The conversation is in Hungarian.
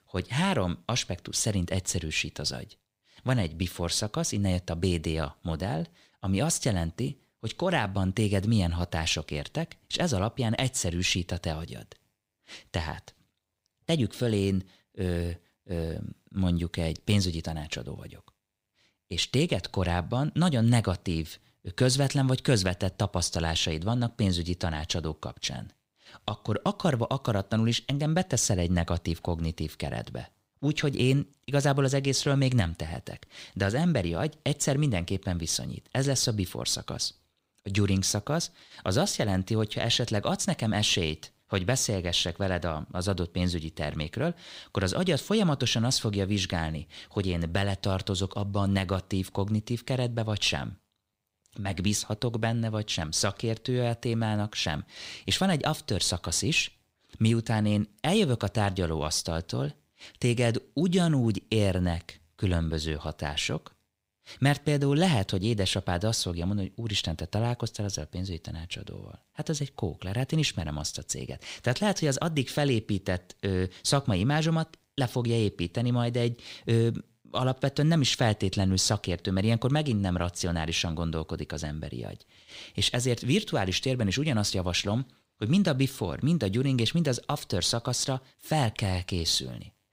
hogy három aspektus szerint egyszerűsít az agy. Van egy BIFOR szakasz, innen jött a BDA modell, ami azt jelenti, hogy korábban téged milyen hatások értek, és ez alapján egyszerűsít a te agyad. Tehát tegyük föl én ö, ö, mondjuk egy pénzügyi tanácsadó vagyok. És téged korábban nagyon negatív, közvetlen vagy közvetett tapasztalásaid vannak pénzügyi tanácsadók kapcsán. Akkor akarva akaratlanul is engem beteszel egy negatív kognitív keretbe. Úgyhogy én igazából az egészről még nem tehetek. De az emberi agy egyszer mindenképpen viszonyít. Ez lesz a before szakasz. A during szakasz az azt jelenti, hogyha esetleg adsz nekem esélyt, hogy beszélgessek veled a, az adott pénzügyi termékről, akkor az agyad folyamatosan azt fogja vizsgálni, hogy én beletartozok abban a negatív kognitív keretbe, vagy sem. Megbízhatok benne, vagy sem. Szakértő témának, sem. És van egy after szakasz is, Miután én eljövök a tárgyaló asztaltól, Téged ugyanúgy érnek különböző hatások, mert például lehet, hogy édesapád azt fogja mondani, hogy úristen, te találkoztál az a pénzügyi tanácsadóval. Hát az egy kókler, hát én ismerem azt a céget. Tehát lehet, hogy az addig felépített ö, szakmai imázsomat le fogja építeni majd egy ö, alapvetően nem is feltétlenül szakértő, mert ilyenkor megint nem racionálisan gondolkodik az emberi agy. És ezért virtuális térben is ugyanazt javaslom, hogy mind a before, mind a during és mind az after szakaszra fel kell készülni.